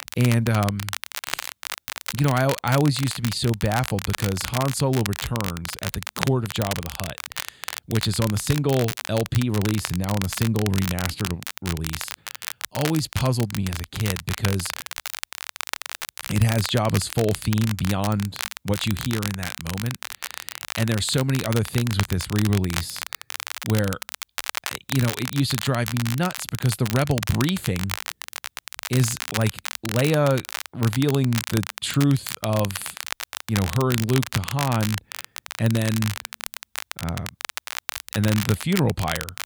And um, you know, I, I always used to be so baffled because Han Solo returns at the court of Jabba the Hut, which is on the single LP release and now on the single remastered release, always puzzled me as a kid because it has Jabba's full theme beyond what you hear in that moment, and there are so many other things with this re-release where you know it used to drive me nuts because the Rebel briefing is like Leia revealing the truth of you know her and Luke to Han and then uh and then the funeral pyre